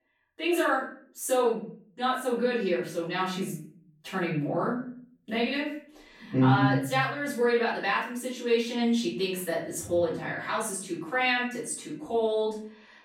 things aren't so not so good here so now she's turning more negative mm-hmm. uh, statler is worried about the bathroom situation she thinks that this whole entire house is too cramped it's too cold